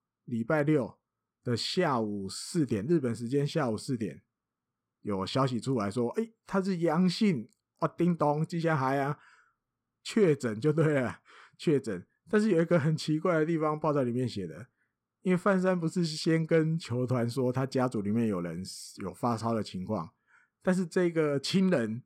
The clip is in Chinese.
礼拜六的下午四点，日本时间下午四点，有消息出来说，诶，他是阳性，哦，叮咚，接下来啊，确诊就对了，确诊。但是有一个很奇怪的地方，报道里面写的。因为范山不是先跟球团说他家族里面有人有发烧的情况，但是这个亲人